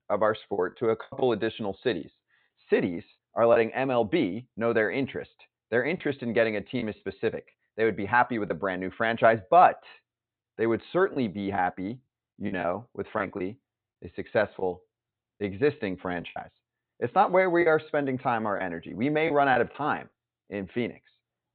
of our sport to a couple additional cities. Cities are letting MLB know their interest. their interest in getting a team is specific. They would be happy with a brand new franchise, but they would certainly be happy, you know, with frankly a successful existing franchise. It's not where we are spending time or energy. We may run out of time in Phoenix.